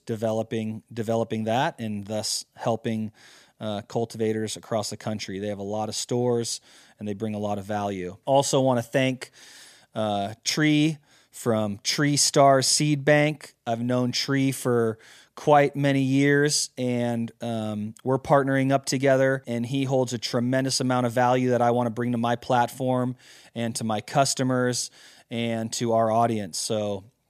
developing developing that and thus helping uh, cultivators across the country they have a lot of stores and they bring a lot of value also want to thank uh, tree from tree star seed bank i've known tree for quite many years and um, we're partnering up together and he holds a tremendous amount of value that i want to bring to my platform and to my customers and to our audience so